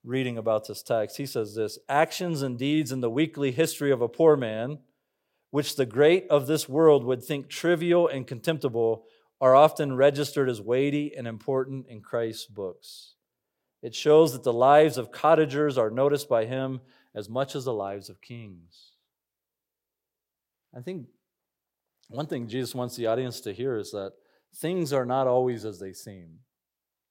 reading about this text he says this actions and deeds in the weekly history of a poor man which the great of this world would think trivial and contemptible are often registered as weighty and important in christ's books it shows that the lives of cottagers are noticed by him as much as the lives of kings. i think. One thing Jesus wants the audience to hear is that things are not always as they seem.